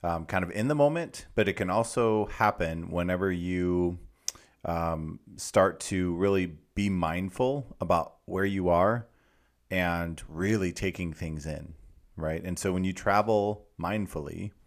um, kind of in the moment, but it can also happen whenever you um, start to really be mindful about where you are. And really taking things in, right? And so when you travel mindfully,